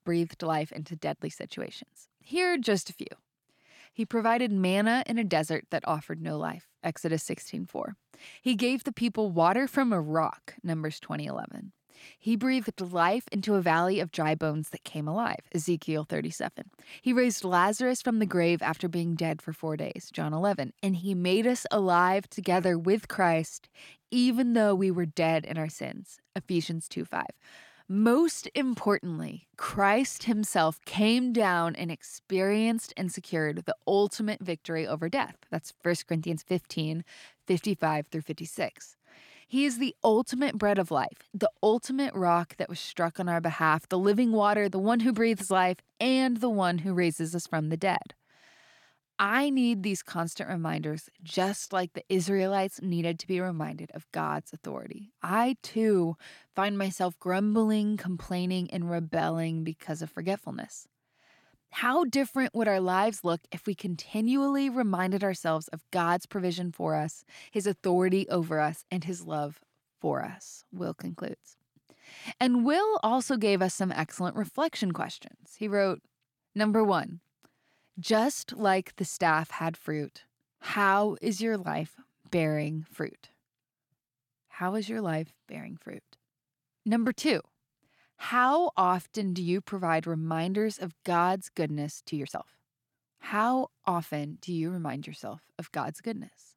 breathed life into deadly situations. Here are just a few. He provided manna in a desert that offered no life, Exodus 16, 4. He gave the people water from a rock, Numbers twenty eleven. He breathed life into a valley of dry bones that came alive, Ezekiel 37. He raised Lazarus from the grave after being dead for four days, John 11. And he made us alive together with Christ, even though we were dead in our sins, Ephesians 2.5. Most importantly, Christ himself came down and experienced and secured the ultimate victory over death. That's 1 Corinthians 15, 55-56. He is the ultimate bread of life, the ultimate rock that was struck on our behalf, the living water, the one who breathes life, and the one who raises us from the dead. I need these constant reminders just like the Israelites needed to be reminded of God's authority. I too find myself grumbling, complaining, and rebelling because of forgetfulness. How different would our lives look if we continually reminded ourselves of God's provision for us, his authority over us, and his love for us? Will concludes. And Will also gave us some excellent reflection questions. He wrote Number one, just like the staff had fruit, how is your life bearing fruit? How is your life bearing fruit? Number two, how often do you provide reminders of God's goodness to yourself? How often do you remind yourself of God's goodness?